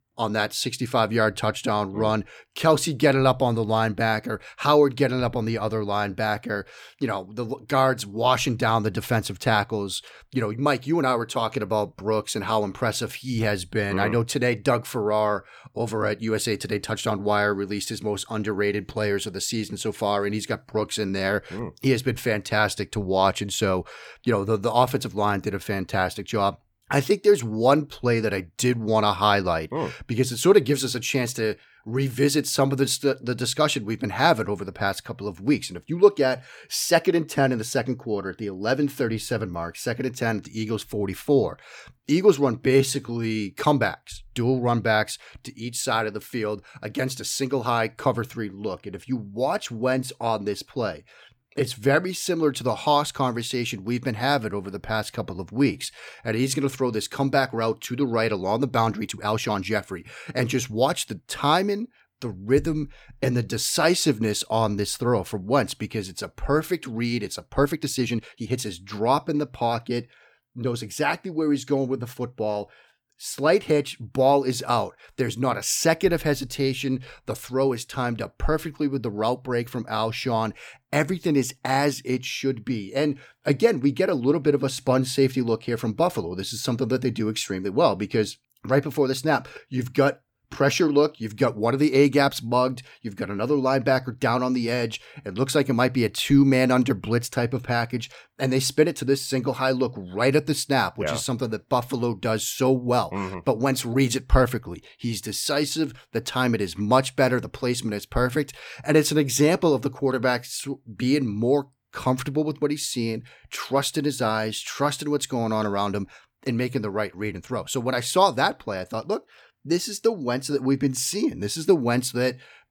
on that sixty five yard touchdown run, Kelsey getting up on the linebacker, Howard getting up on the other linebacker, you know, the guards washing down the defensive tackles. You know, Mike, you and I were talking about Brooks and how impressive he has been. Uh-huh. I know today Doug Farrar over at USA Today touched on wire, released his most underrated players of the season so far. And he's got Brooks in there. Uh-huh. He has been fantastic to watch. And so, you know, the the offensive line did a fantastic job. I think there's one play that I did want to highlight oh. because it sort of gives us a chance to revisit some of the, st- the discussion we've been having over the past couple of weeks. And if you look at second and 10 in the second quarter at the 1137 mark, second and 10 at the Eagles 44, Eagles run basically comebacks, dual runbacks to each side of the field against a single high cover three look. And if you watch Wentz on this play... It's very similar to the Haas conversation we've been having over the past couple of weeks. And he's going to throw this comeback route to the right along the boundary to Alshon Jeffrey. And just watch the timing, the rhythm, and the decisiveness on this throw for once, because it's a perfect read. It's a perfect decision. He hits his drop in the pocket, knows exactly where he's going with the football. Slight hitch, ball is out. There's not a second of hesitation. The throw is timed up perfectly with the route break from Al Shawn. Everything is as it should be. And again, we get a little bit of a spun safety look here from Buffalo. This is something that they do extremely well because right before the snap, you've got. Pressure look. You've got one of the A gaps mugged. You've got another linebacker down on the edge. It looks like it might be a two man under blitz type of package. And they spin it to this single high look right at the snap, which yeah. is something that Buffalo does so well. Mm-hmm. But Wentz reads it perfectly. He's decisive. The time it is much better. The placement is perfect. And it's an example of the quarterback being more comfortable with what he's seeing, trusting his eyes, trusting what's going on around him, and making the right read and throw. So when I saw that play, I thought, look, this is the wentz that we've been seeing. This is the wentz that